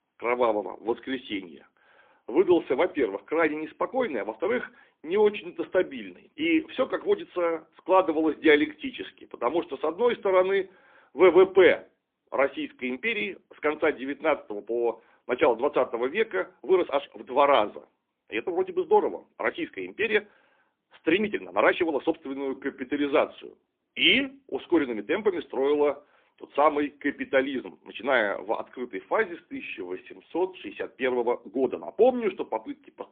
кровавого воскресенья, выдался, во-первых, крайне неспокойный, а во-вторых, не очень-то стабильный. И все, как водится, складывалось диалектически, потому что, с одной стороны, ВВП. Российской империи с конца 19 по начало 20 века вырос аж в два раза. И это вроде бы здорово. Российская империя стремительно наращивала собственную капитализацию и ускоренными темпами строила тот самый капитализм, начиная в открытой фазе с 1861 года. Напомню, что попытки